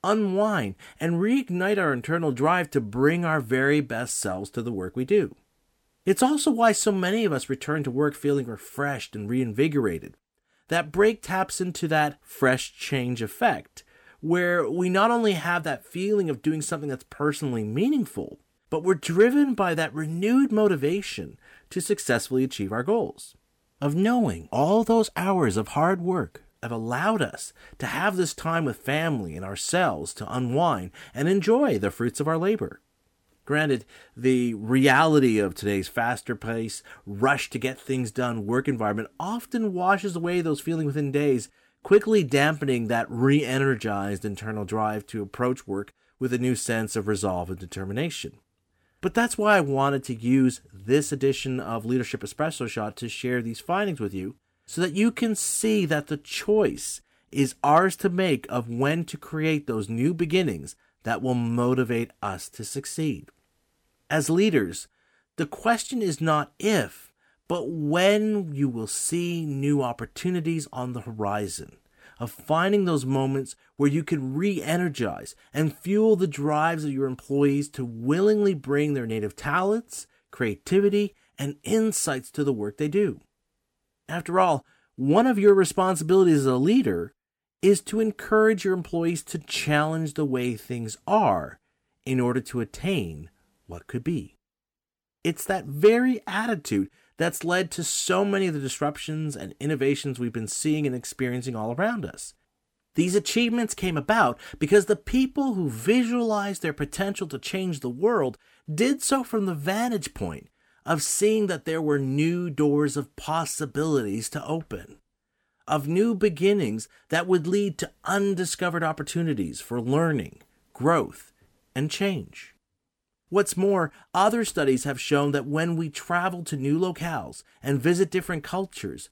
Unwind and reignite our internal drive to bring our very best selves to the work we do. It's also why so many of us return to work feeling refreshed and reinvigorated. That break taps into that fresh change effect, where we not only have that feeling of doing something that's personally meaningful, but we're driven by that renewed motivation to successfully achieve our goals. Of knowing all those hours of hard work. Have allowed us to have this time with family and ourselves to unwind and enjoy the fruits of our labor. Granted, the reality of today's faster pace, rush to get things done work environment often washes away those feelings within days, quickly dampening that re energized internal drive to approach work with a new sense of resolve and determination. But that's why I wanted to use this edition of Leadership Espresso Shot to share these findings with you. So, that you can see that the choice is ours to make of when to create those new beginnings that will motivate us to succeed. As leaders, the question is not if, but when you will see new opportunities on the horizon, of finding those moments where you can re energize and fuel the drives of your employees to willingly bring their native talents, creativity, and insights to the work they do. After all, one of your responsibilities as a leader is to encourage your employees to challenge the way things are in order to attain what could be. It's that very attitude that's led to so many of the disruptions and innovations we've been seeing and experiencing all around us. These achievements came about because the people who visualized their potential to change the world did so from the vantage point. Of seeing that there were new doors of possibilities to open, of new beginnings that would lead to undiscovered opportunities for learning, growth, and change. What's more, other studies have shown that when we travel to new locales and visit different cultures,